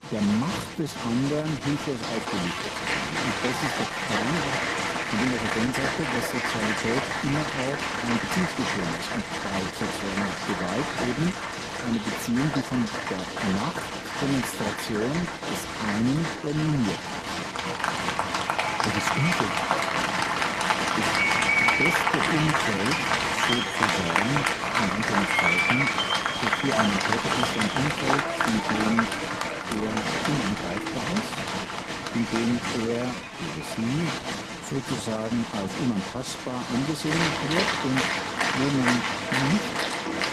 der Macht des anderen hilflos ausgeliefert zu sein und das ist der Kern auch von dem was ich vorhin sagte, dass Sexualität immer auch ein Beziehungsgeschehen ist und bei sexueller Gewalt eben eine Beziehung, die von der Machtdemonstration des einen dominiert ist. Welches Umfeld braucht denn so ein Täter dann? Das Beste Umfeld sozusagen, in Anführungszeichen, für einen Täter ist ein Umfeld, in dem er unangreifbar ist, in dem er oder sie sozusagen als unantastbar angesehen wird und wo man nicht